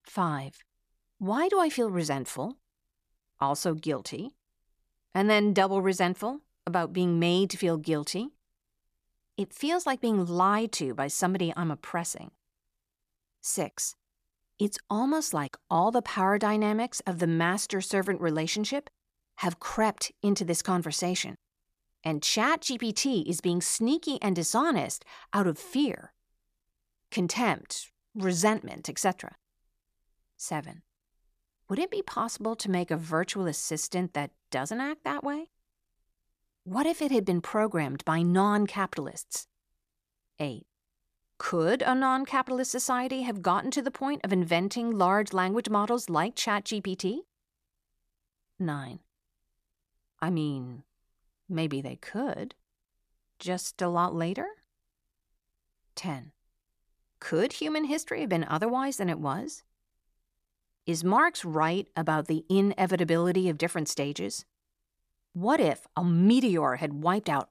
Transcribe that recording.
five why do i feel resentful also guilty and then double resentful about being made to feel guilty? It feels like being lied to by somebody I'm oppressing. Six. It's almost like all the power dynamics of the master-servant relationship have crept into this conversation. And ChatGPT is being sneaky and dishonest out of fear, contempt, resentment, etc. Seven. Would it be possible to make a virtual assistant that doesn't act that way? What if it had been programmed by non capitalists? 8. Could a non capitalist society have gotten to the point of inventing large language models like ChatGPT? 9. I mean, maybe they could. Just a lot later? 10. Could human history have been otherwise than it was? Is Marx right about the inevitability of different stages? What if a meteor had wiped out